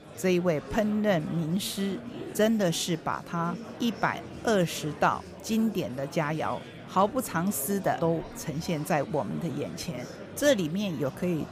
这一位烹饪名师，真的是把她一百二十道经典的佳肴毫不藏私的都呈现在我们的眼前。这里面有可以